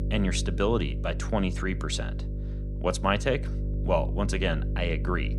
and your stability by 23%. What's my take? Well, once again, I agree.